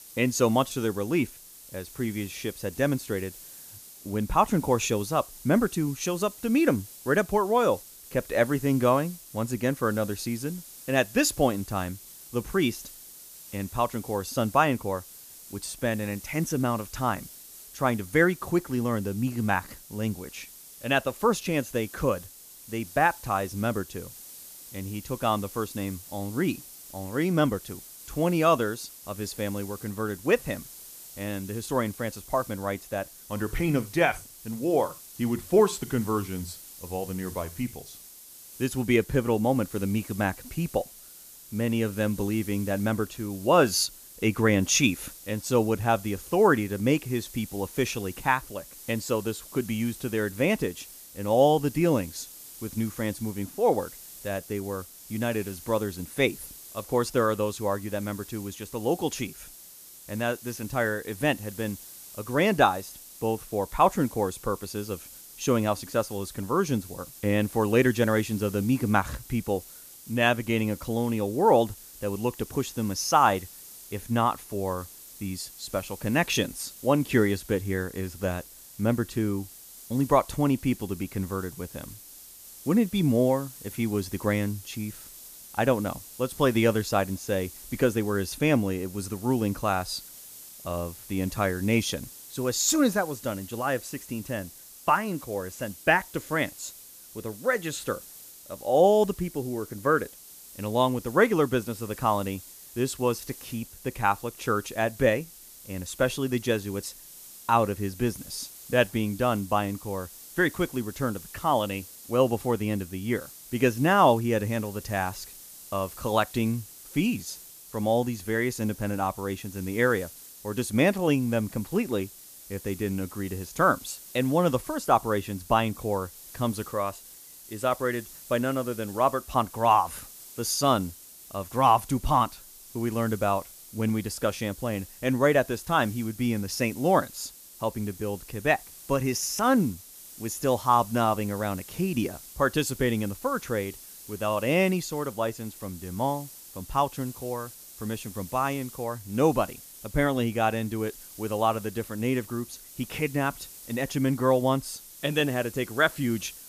And so, much to their relief, as previous ships had demonstrated, when Paltrincourt shows up, Member 2 shows up to meet him right at Port Royal, kept everything going once again for another season. And at this point in time, the priest and Paltrincourt's son, Biancourt, would spend an intense amount of time trying to very quickly learn the mi'kmaq language and at the first chance they could they baptized member two and he took on the first name henri henri member tu. Twenty others of his family were converted with him and the historian francis parkman writes that under pain of death and war he would force the conversions of all the nearby peoples. this will be a pivotal moment for the mi'kmaq people many of them believing that member two was. A grand chief, and so would have the authority to make his people officially Catholic. And so this could be used to their advantage in all the dealings with New France moving forward, that they were united as brothers in faith. Of course, there are those who argue that Member Two was just a local chief, and that this entire event had been aggrandized both for Poutrincourt's purposes of showing how successful his conversions were, and for later generations of the Mi'kmaq people navigating a colonial world that would look to push them aside. If not for these special connections. One curious bit here is that Member 2 only brought 20 people to be converted with him. Wouldn't it be more if he was the Grand Chief? I don't know. Let's play the other side and say because they were his family, it was the ruling class of the entire nation. So, as soon as that was done in July of 1610, Biancourt is sent back to France with a register of all the people who were converted. And along with the regular business of the colony, this was to keep the Catholic Church at bay, and especially the Jesuits, out of his business. That being done, Biancourt very quickly returned to the colony well before the end of the year, because now he had to handle the task of collecting fees from all these various independent operations in the area, or dismantling them completely if they didn't agree to his terms. And one of the first operations Biancourt comes across is operated by none other than Robert Pontgrave, the son of Grave Dupont who we learned about when we discussed champlain and right at this time he would be in the st lawrence helping to build quebec but his son was still hobnobbing around acadia participating in the fur trade without any sort of license from de from poutrincourt permission from byencourt nobody apparently he got into it with a lot of the different native groups he kidnapped an etchimin girl once and then had to take refuge